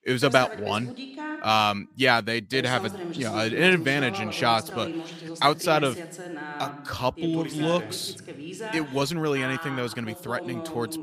it was about one um, yeah they did have a you know an advantage in shots but outside of a couple of looks it wasn't really anything that was going to be threatening towards